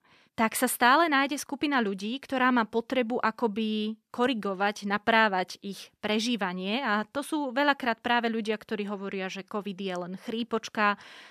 tak sa stále nájde skupina ľudí, ktorá má potrebu akoby korigovať, naprávať ich prežívanie. A to sú veľakrát práve ľudia, ktorí hovoria, že COVID je len chrípočka,